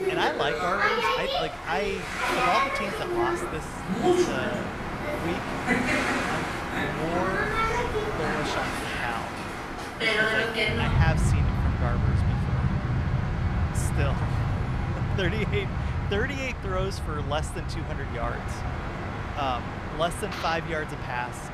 And I like Arbers. I like I. Of all the teams that lost this this uh, week, I'm more bullish on Cal because I, I have seen it from Garbers before. Still, 38, 38 throws for less than two hundred yards, um, less than five yards a pass